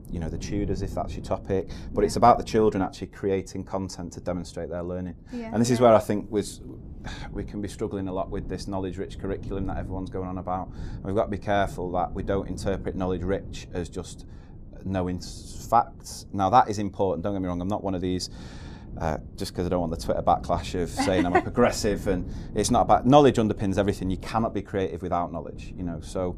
you know the Tudors if that's your topic, but yeah. it's about the children actually creating content to demonstrate their learning. Yeah. And this is yeah. where I think was. We can be struggling a lot with this knowledge-rich curriculum that everyone's going on about. And we've got to be careful that we don't interpret knowledge-rich as just knowing facts. Now that is important. Don't get me wrong. I'm not one of these. Uh, just because I don't want the Twitter backlash of saying I'm a progressive, and it's not about knowledge underpins everything. You cannot be creative without knowledge. You know, so